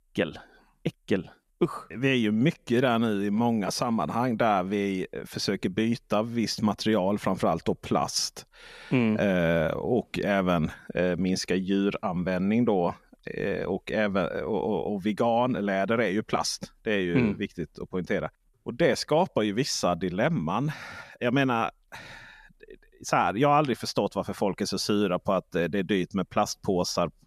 Äckel! Usch! Vi är ju mycket där nu i många sammanhang där vi försöker byta visst material, framförallt och plast. Mm. Eh, och även eh, minska djuranvändning då. Eh, och och, och, och veganläder är ju plast. Det är ju mm. viktigt att poängtera. Och det skapar ju vissa dilemman. Jag menar, så här, jag har aldrig förstått varför folk är så syra på att det är dyrt med plastpåsar